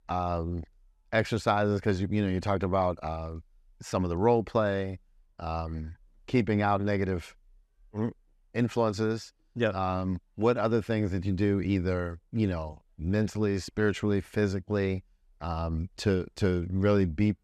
um, exercises? Because you, you know, you talked about uh, some of the role play, um, mm-hmm. keeping out negative influences. Yeah. Um, what other things that you do? Either you know. Mentally, spiritually, physically, um, to to really be